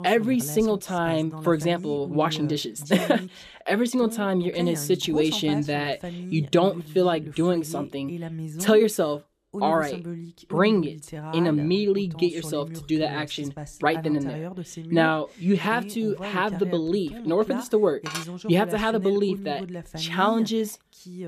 every single time, for example, washing dishes, every single time you're in a situation that you don't feel like doing something, tell yourself, all right, bring it, and immediately get yourself to do that action right then and there. Now, you have to have the belief, in order for this to work, you have to have the belief that challenges